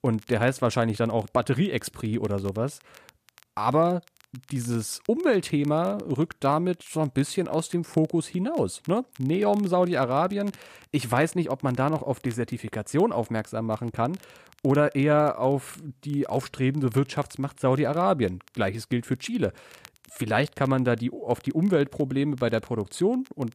Und der heißt wahrscheinlich dann auch batterie oder sowas. Aber dieses Umweltthema rückt damit so ein bisschen aus dem Fokus hinaus. Ne? Neom Saudi-Arabien. Ich weiß nicht, ob man da noch auf Desertifikation aufmerksam machen kann oder eher auf die aufstrebende Wirtschaftsmacht Saudi-Arabien. Gleiches gilt für Chile. Vielleicht kann man da die auf die Umweltprobleme bei der Produktion und